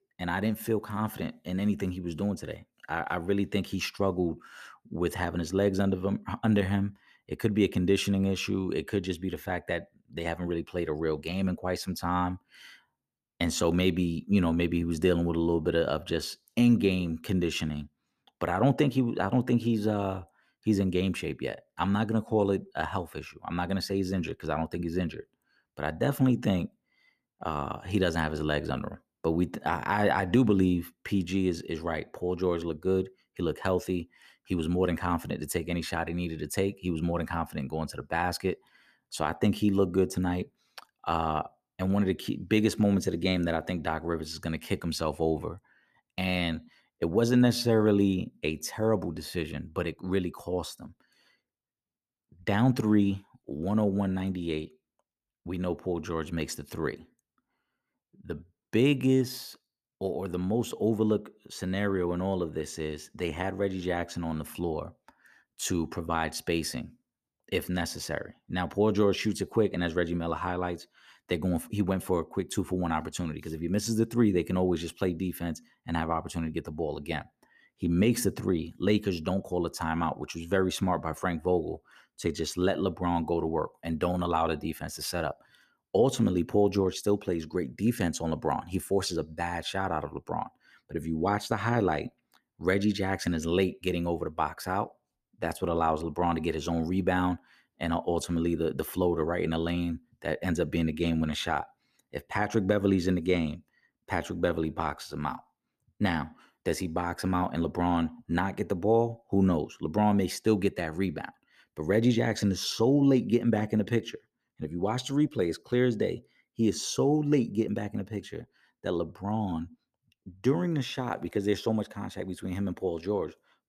and I didn't feel confident in anything he was doing today. I really think he struggled with having his legs under him, under him. It could be a conditioning issue. It could just be the fact that they haven't really played a real game in quite some time, and so maybe you know maybe he was dealing with a little bit of just in-game conditioning. But I don't think he. I don't think he's. uh He's in game shape yet. I'm not going to call it a health issue. I'm not going to say he's injured because I don't think he's injured. But I definitely think uh he doesn't have his legs under him. But we, I, I do believe PG is, is right. Paul George looked good. He looked healthy. He was more than confident to take any shot he needed to take. He was more than confident in going to the basket. So I think he looked good tonight. Uh, and one of the key biggest moments of the game that I think Doc Rivers is going to kick himself over, and it wasn't necessarily a terrible decision, but it really cost them. Down three, one hundred one ninety eight. We know Paul George makes the three. The Biggest or the most overlooked scenario in all of this is they had Reggie Jackson on the floor to provide spacing, if necessary. Now Paul George shoots it quick, and as Reggie Miller highlights, they going. He went for a quick two for one opportunity because if he misses the three, they can always just play defense and have opportunity to get the ball again. He makes the three. Lakers don't call a timeout, which was very smart by Frank Vogel to just let LeBron go to work and don't allow the defense to set up ultimately paul george still plays great defense on lebron he forces a bad shot out of lebron but if you watch the highlight reggie jackson is late getting over the box out that's what allows lebron to get his own rebound and ultimately the, the floater right in the lane that ends up being the game-winning shot if patrick beverly's in the game patrick beverly boxes him out now does he box him out and lebron not get the ball who knows lebron may still get that rebound but reggie jackson is so late getting back in the picture and if you watch the replay, it's clear as day. He is so late getting back in the picture that LeBron, during the shot, because there's so much contact between him and Paul George,